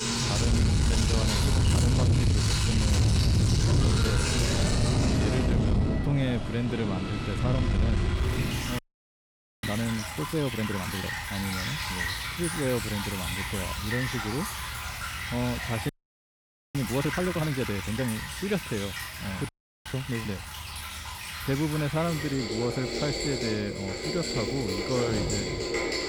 다른 브랜드와는 조금 다른 방식으로 접근을 했는데 네. 어, 예를 들면 보통의 브랜드를 만들 때 사람들은 어 나는 골프웨어 브랜드를 만들래 아니면은 뭐 스트립웨어 브랜드를 만들 거야 이런 식으로 어 자신이 무엇을 팔려고 하는지에 대해 굉장히 뚜렷해요. 어, 그렇죠. 네. 네. 대부분의 사람들이 무엇을 팔지에 대해 어, 뚜렷하고 이걸 이제